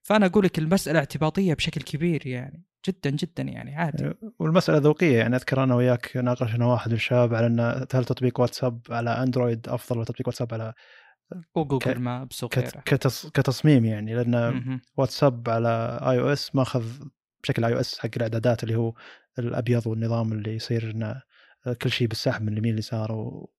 فانا اقول لك المساله اعتباطيه بشكل كبير يعني جدا جدا يعني عادي. والمساله ذوقيه يعني اذكر انا وياك ناقشنا واحد من الشباب على انه هل تطبيق واتساب على اندرويد افضل ولا تطبيق واتساب على جوجل مابس كتصميم يعني لان واتساب على اي او اس ماخذ بشكل اي او اس حق الاعدادات اللي هو الابيض والنظام اللي يصير كل شيء بالسحب من اليمين لسار